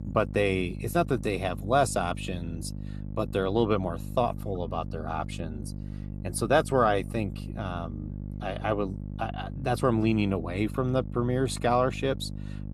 but they—it's not that they have less options, but they're a little bit more thoughtful about their options. And so that's where I think um, I, I would—that's I, where I'm leaning away from the premier scholarships.